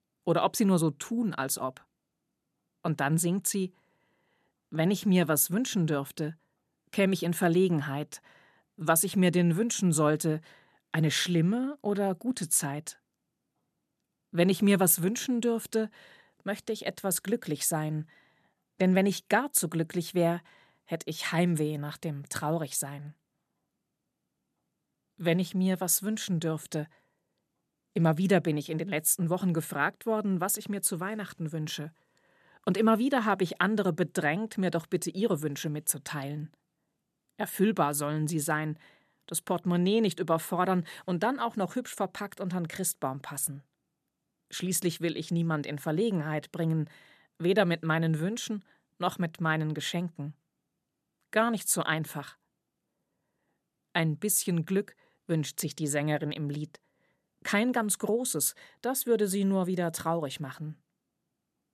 oder ob sie nur so tun, als ob. Und dann singt sie Wenn ich mir was wünschen dürfte, käme ich in Verlegenheit, was ich mir denn wünschen sollte, eine schlimme oder gute Zeit? Wenn ich mir was wünschen dürfte, möchte ich etwas glücklich sein. Denn wenn ich gar zu glücklich wäre, hätte ich Heimweh nach dem Traurigsein. Wenn ich mir was wünschen dürfte, immer wieder bin ich in den letzten Wochen gefragt worden, was ich mir zu Weihnachten wünsche. Und immer wieder habe ich andere bedrängt, mir doch bitte ihre Wünsche mitzuteilen. Erfüllbar sollen sie sein. Das Portemonnaie nicht überfordern und dann auch noch hübsch verpackt unter den Christbaum passen. Schließlich will ich niemand in Verlegenheit bringen, weder mit meinen Wünschen noch mit meinen Geschenken. Gar nicht so einfach. Ein bisschen Glück wünscht sich die Sängerin im Lied. Kein ganz großes, das würde sie nur wieder traurig machen.